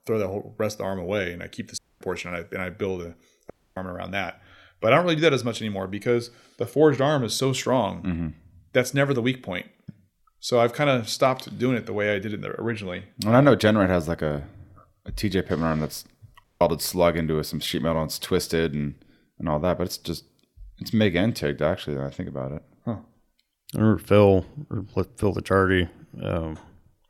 throw the whole rest of the arm away, and I keep the portion, and I, and I build a, a arm around that. But I don't really do that as much anymore, because the forged arm is so strong, mm-hmm. that's never the weak point. So I've kind of stopped doing it the way I did it in the, originally. And I know Genrite has like a, a TJ pitman arm that's welded slug into it some sheet metal and it's twisted and, and all that but it's just it's mega actually when I think about it huh. I remember Phil I remember Phil the Chargy, Um